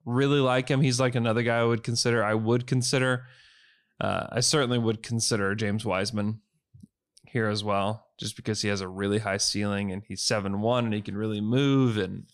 Really like him. He's like another guy I would consider. I would consider. Uh, I certainly would consider James Wiseman here as well, just because he has a really high ceiling and he's seven one and he can really move and